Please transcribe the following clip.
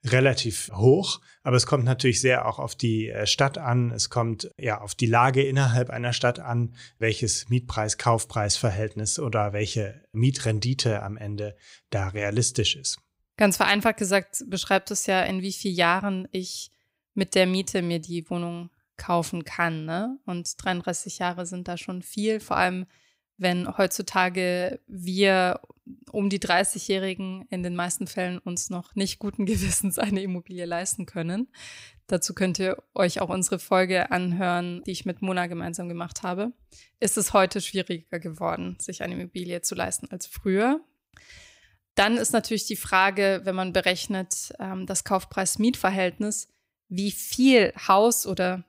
relativ hoch. Aber es kommt natürlich sehr auch auf die Stadt an. Es kommt ja auf die Lage innerhalb einer Stadt an, welches Mietpreis-Kaufpreis-Verhältnis oder welche Mietrendite am Ende da realistisch ist. Ganz vereinfacht gesagt beschreibt es ja, in wie vielen Jahren ich mit der Miete mir die Wohnung kaufen kann. Ne? Und 33 Jahre sind da schon viel, vor allem wenn heutzutage wir um die 30-Jährigen in den meisten Fällen uns noch nicht guten Gewissens eine Immobilie leisten können. Dazu könnt ihr euch auch unsere Folge anhören, die ich mit Mona gemeinsam gemacht habe. Ist es heute schwieriger geworden, sich eine Immobilie zu leisten als früher? Dann ist natürlich die Frage, wenn man berechnet, das Kaufpreis-Mietverhältnis. Wie viel Haus oder